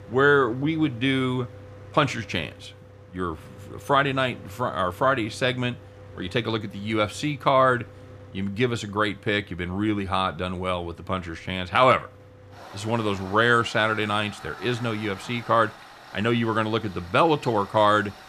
where we would do Puncher's Chance, your Friday night our Friday segment, where you take a look at the UFC card. You give us a great pick. You've been really hot, done well with the Puncher's Chance. However, this is one of those rare Saturday nights. There is no UFC card. I know you were going to look at the Bellator card